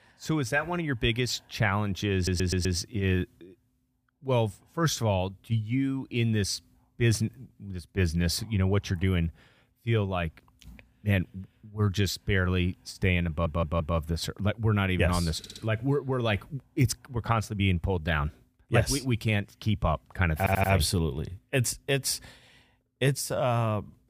so is that one of your biggest challenges is well first of all do you in this business this business you know what you're doing feel like man we're just barely staying above this or like we're not even yes. on this like we're, we're like it's we're constantly being pulled down like yes. we, we can't keep up kind of thing. absolutely it's it's it's uh